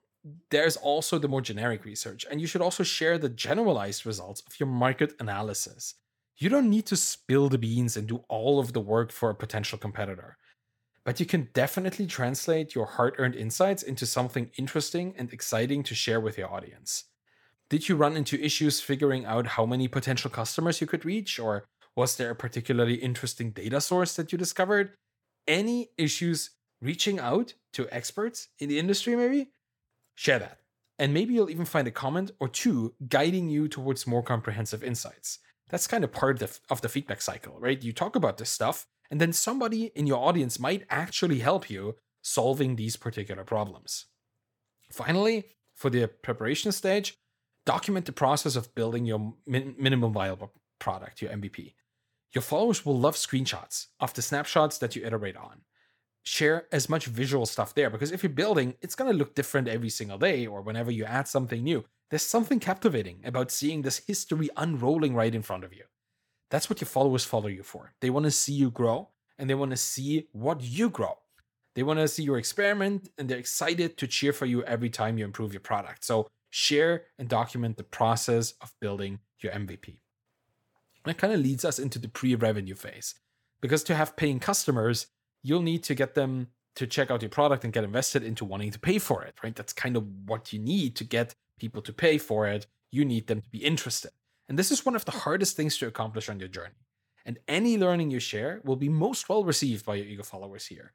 There's also the more generic research. And you should also share the generalized results of your market analysis. You don't need to spill the beans and do all of the work for a potential competitor. But you can definitely translate your hard earned insights into something interesting and exciting to share with your audience. Did you run into issues figuring out how many potential customers you could reach? Or was there a particularly interesting data source that you discovered? Any issues reaching out to experts in the industry, maybe? Share that. And maybe you'll even find a comment or two guiding you towards more comprehensive insights. That's kind of part of the, of the feedback cycle, right? You talk about this stuff, and then somebody in your audience might actually help you solving these particular problems. Finally, for the preparation stage, document the process of building your min- minimum viable product, your MVP. Your followers will love screenshots of the snapshots that you iterate on. Share as much visual stuff there, because if you're building, it's going to look different every single day or whenever you add something new. There's something captivating about seeing this history unrolling right in front of you. That's what your followers follow you for. They wanna see you grow and they wanna see what you grow. They wanna see your experiment and they're excited to cheer for you every time you improve your product. So share and document the process of building your MVP. That kind of leads us into the pre revenue phase. Because to have paying customers, you'll need to get them to check out your product and get invested into wanting to pay for it, right? That's kind of what you need to get. People to pay for it. You need them to be interested. And this is one of the hardest things to accomplish on your journey. And any learning you share will be most well received by your ego followers here.